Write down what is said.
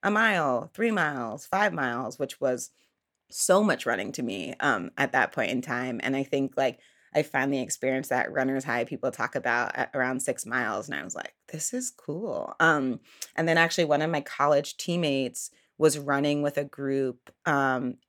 a mile, three miles, five miles, which was so much running to me um, at that point in time. And I think like I finally experienced that runner's high people talk about at around six miles. And I was like, this is cool. Um, and then actually, one of my college teammates was running with a group um,